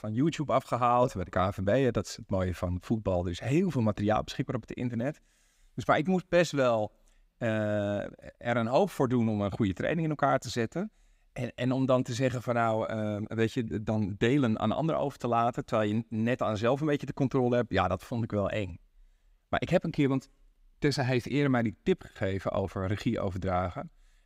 YouTube afgehaald. Bij de KVB, dat is het mooie van voetbal. Er is dus heel veel materiaal beschikbaar op het internet. Dus, maar ik moest best wel uh, er een hoop voor doen om een goede training in elkaar te zetten. En, en om dan te zeggen, van nou, uh, weet je, dan delen aan anderen over te laten. Terwijl je net aan zelf een beetje de controle hebt. Ja, dat vond ik wel eng. Maar ik heb een keer, want Tessa heeft eerder mij die tip gegeven over regie overdragen.